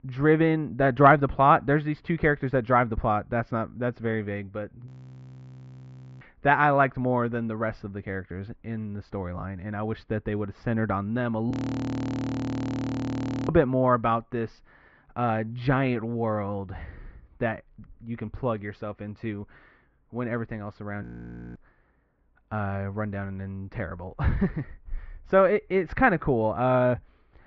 Driven that drive the plot. There's these two characters that drive the plot. That's not that's very vague, but that I liked more than the rest of the characters in the storyline. And I wish that they would have centered on them a little bit more about this uh, giant world that you can plug yourself into when everything else around uh, run down and terrible. so it, it's kind of cool. Uh,